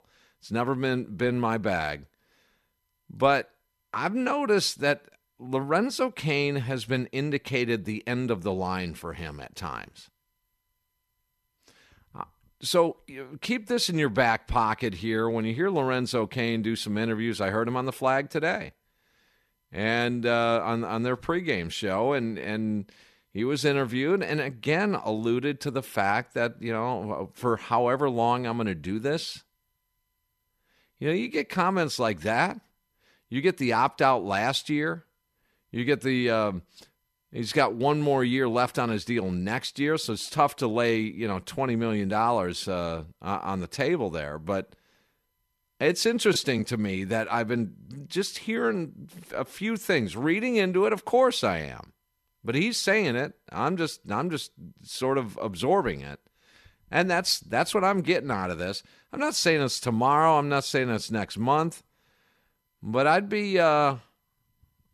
it's never been, been my bag. but i've noticed that lorenzo kane has been indicated the end of the line for him at times. So keep this in your back pocket here. When you hear Lorenzo Cain do some interviews, I heard him on the flag today, and uh, on on their pregame show, and and he was interviewed, and again alluded to the fact that you know for however long I'm going to do this. You know, you get comments like that. You get the opt out last year. You get the. Uh, He's got one more year left on his deal next year, so it's tough to lay you know twenty million dollars uh, on the table there. But it's interesting to me that I've been just hearing a few things, reading into it. Of course I am, but he's saying it. I'm just I'm just sort of absorbing it, and that's that's what I'm getting out of this. I'm not saying it's tomorrow. I'm not saying it's next month, but I'd be